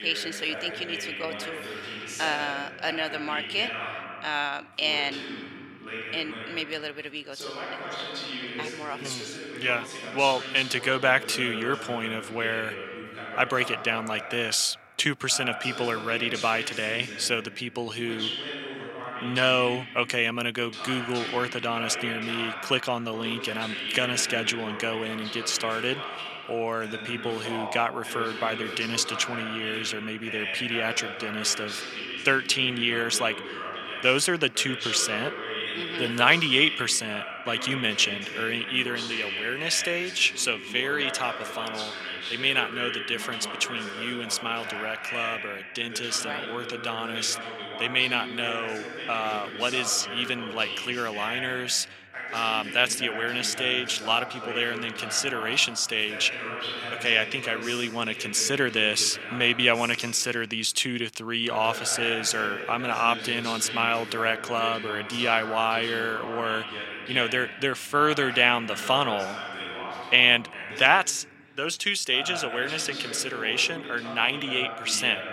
patients, so you think you need to go to uh, another market. Um, and and maybe a little bit of ego too, like you said. I have more offices. Mm, yeah, well, and to go back to your point of where I break it down like this: two percent of people are ready to buy today. So the people who mm-hmm. know, okay, I'm going to go Google orthodontist near me, click on the link, and I'm going to schedule and go in and get started, or the people who got referred by their dentist to twenty years, or maybe their pediatric dentist of thirteen years, like. Those are the 2%. Mm-hmm. The 98%, like you mentioned, are either in the awareness stage, so very top of funnel. They may not know the difference between you and Smile Direct Club or a dentist and right. an orthodontist. They may not know uh, what is even like clear aligners. Um, that's the awareness stage. A lot of people there. And then consideration stage. Okay, I think I really want to consider this. Maybe I want to consider these two to three offices, or I'm gonna opt in on Smile Direct Club or a DIY or you know, they're they're further down the funnel. And that's those two stages, awareness and consideration, are